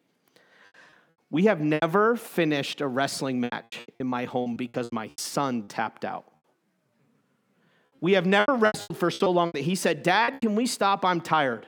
We have never finished a wrestling match in my home because my son tapped out. We have never wrestled for so long that he said, Dad, can we stop? I'm tired.